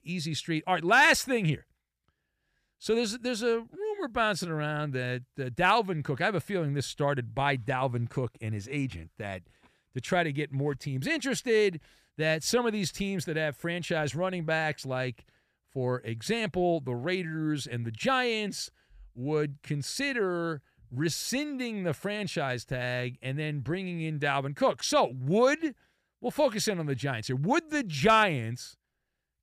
easy street. All right, last thing here. So there's a, there's a rumor bouncing around that uh, Dalvin Cook, I have a feeling this started by Dalvin Cook and his agent that to try to get more teams interested that some of these teams that have franchise running backs like for example, the Raiders and the Giants would consider rescinding the franchise tag and then bringing in Dalvin Cook. So, would We'll focus in on the Giants here. Would the Giants